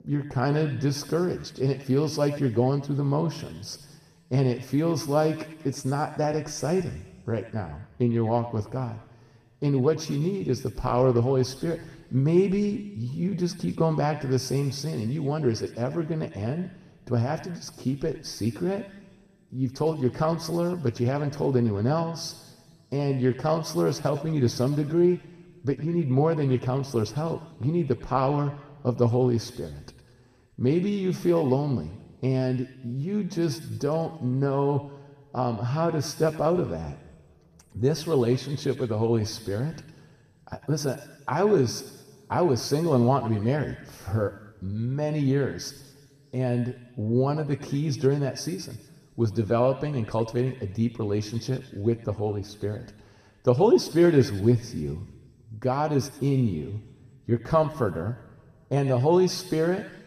you're kind of discouraged and it feels like you're going through the motions and it feels like it's not that exciting right now in your walk with God. And what you need is the power of the Holy Spirit. Maybe you just keep going back to the same sin and you wonder is it ever going to end? Do I have to just keep it secret? You've told your counselor, but you haven't told anyone else. And your counselor is helping you to some degree, but you need more than your counselor's help. You need the power. Of the Holy Spirit, maybe you feel lonely and you just don't know um, how to step out of that. This relationship with the Holy Spirit. Listen, I was I was single and wanting to be married for many years, and one of the keys during that season was developing and cultivating a deep relationship with the Holy Spirit. The Holy Spirit is with you. God is in you. Your Comforter. And the Holy Spirit